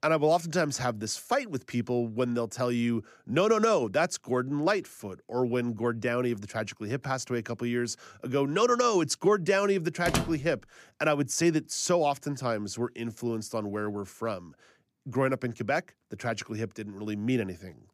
And I will oftentimes have this fight with people when they'll tell you, no, no, no, that's Gordon Lightfoot. Or when Gord Downey of The Tragically Hip passed away a couple years ago, no, no, no, it's Gord Downey of The Tragically Hip. And I would say that so oftentimes we're influenced on where we're from. Growing up in Quebec, The Tragically Hip didn't really mean anything.